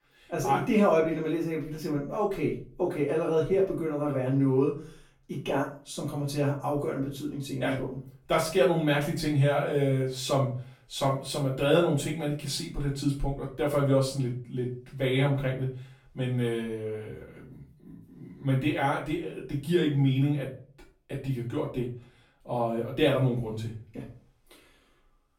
Altså Ej. i det her øjeblik, når man læser i kapitel 1, okay, okay, allerede her begynder der at være noget i gang, som kommer til at have afgørende betydning senere i ja. bogen. Der sker nogle mærkelige ting her, øh, som, som, som er drevet af nogle ting, man ikke kan se på det her tidspunkt, og derfor er vi også sådan lidt, lidt vage omkring det. Men, øh, men det, er, det, det giver ikke mening, at, at de har gjort det. Og, og det er der nogle grunde til. Ja.